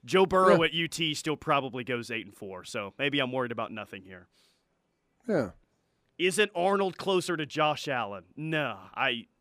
Joe Burrow yeah. at UT still probably goes eight and four, so maybe I'm worried about nothing here. Yeah. Isn't Arnold closer to Josh Allen? No, I